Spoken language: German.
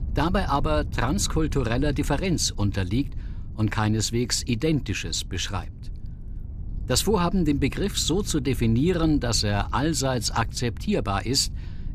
dabei aber transkultureller Differenz unterliegt und keineswegs Identisches beschreibt. Das Vorhaben, den Begriff so zu definieren, dass er allseits akzeptierbar ist,